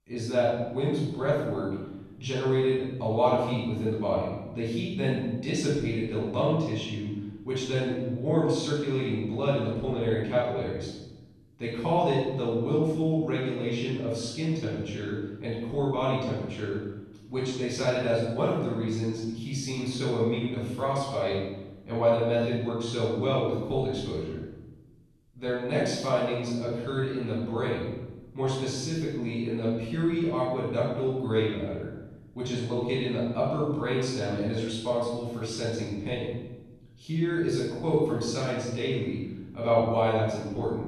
is that Wim's breath work generated a lot of heat within the body. The heat then dissipated the lung tissue, which then warmed circulating blood in the pulmonary capillaries. They called it the willful regulation of skin temperature and core body temperature, which they cited as one of the reasons he seems so immune to frostbite and why the method works so well with cold exposure. Their next findings occurred in the brain, more specifically in the periaqueductal aqueductal gray matter, which is located in the upper brainstem and is responsible for sensing pain. Here is a quote from Science Daily about why that's